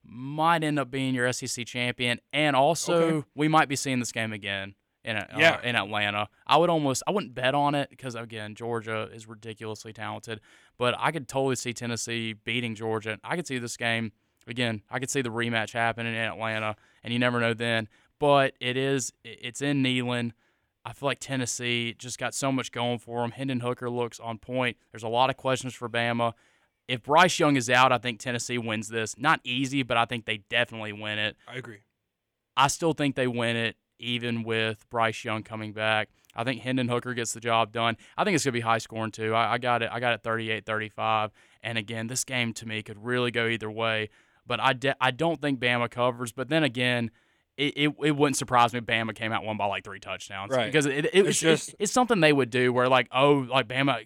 might end up being your SEC champion, and also okay. we might be seeing this game again in uh, yeah. in Atlanta. I would almost I wouldn't bet on it because again Georgia is ridiculously talented, but I could totally see Tennessee beating Georgia. I could see this game. Again, I could see the rematch happening in Atlanta, and you never know then. But it is—it's in Neyland. I feel like Tennessee just got so much going for them. Hendon Hooker looks on point. There's a lot of questions for Bama. If Bryce Young is out, I think Tennessee wins this. Not easy, but I think they definitely win it. I agree. I still think they win it, even with Bryce Young coming back. I think Hendon Hooker gets the job done. I think it's gonna be high scoring too. I got it. I got it. Thirty-eight, thirty-five. And again, this game to me could really go either way. But I de- I don't think Bama covers. But then again, it it, it wouldn't surprise me if Bama came out one by like three touchdowns. Right. Because it, it it's, it's just it, it's something they would do. Where like oh like Bama